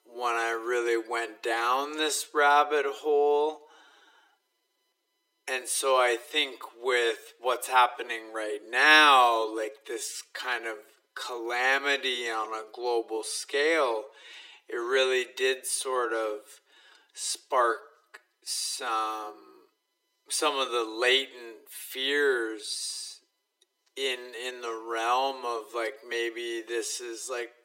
when i really went down this rabbit hole and so i think with what's happening right now like this kind of calamity on a global scale it really did sort of spark some some of the latent fears in in the realm of like maybe this is like